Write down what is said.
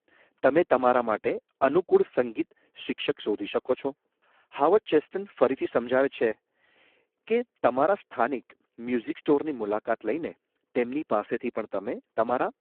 તમે તમારા માટે અનુકૂળ સંગીત શિક્ષક શોધી શકો છો હાવર્ડ ચેસ્ટન ફરીથી સમજાવે છે કે તમારા સ્થાનિક મ્યુઝિક સ્ટોરની મુલાકાત લઈને તેમની પાસેથી પણ તમે તમારા